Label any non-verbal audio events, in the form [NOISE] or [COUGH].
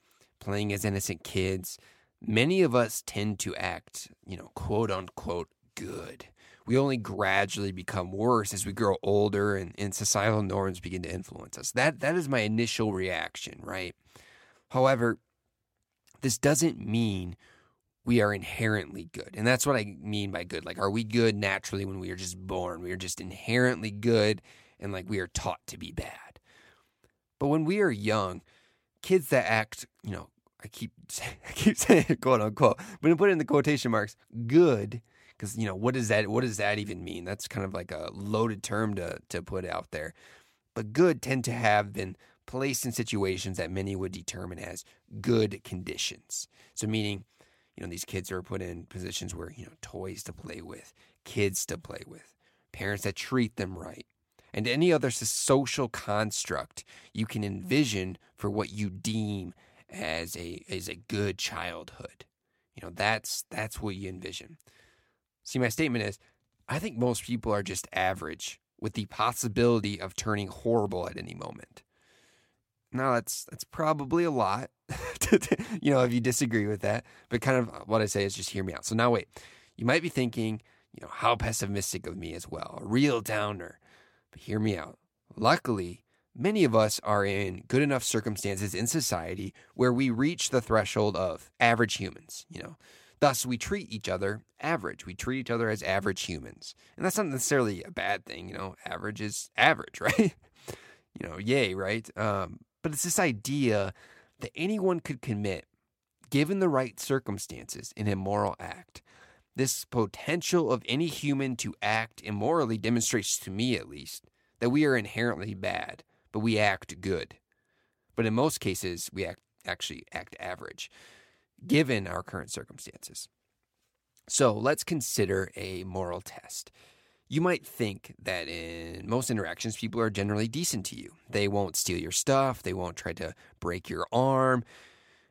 playing as innocent kids, many of us tend to act, you know, "quote unquote" good. We only gradually become worse as we grow older and, and societal norms begin to influence us. That—that that is my initial reaction, right? However, this doesn't mean we are inherently good and that's what i mean by good like are we good naturally when we are just born we are just inherently good and like we are taught to be bad but when we are young kids that act you know i keep saying, I keep saying it quote unquote but you put it in the quotation marks good because you know what does that what does that even mean that's kind of like a loaded term to, to put out there but good tend to have been placed in situations that many would determine as good conditions so meaning you know these kids are put in positions where you know toys to play with, kids to play with, parents that treat them right, and any other social construct you can envision for what you deem as a as a good childhood. You know that's that's what you envision. See, my statement is, I think most people are just average, with the possibility of turning horrible at any moment. Now that's that's probably a lot. [LAUGHS] you know, if you disagree with that, but kind of what I say is just hear me out. So now, wait, you might be thinking, you know, how pessimistic of me as well, a real downer, but hear me out. Luckily, many of us are in good enough circumstances in society where we reach the threshold of average humans, you know. Thus, we treat each other average. We treat each other as average humans. And that's not necessarily a bad thing, you know, average is average, right? [LAUGHS] you know, yay, right? Um, but it's this idea. That anyone could commit, given the right circumstances, an immoral act. This potential of any human to act immorally demonstrates to me, at least, that we are inherently bad, but we act good. But in most cases, we act, actually act average, given our current circumstances. So let's consider a moral test. You might think that in most interactions, people are generally decent to you. They won't steal your stuff. They won't try to break your arm,